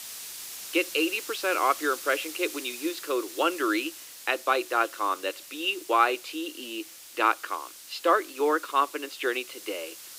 Get 80% off your impression kit when you use code WONDERY at That's Byte.com. That's B-Y-T-E dot Start your confidence journey today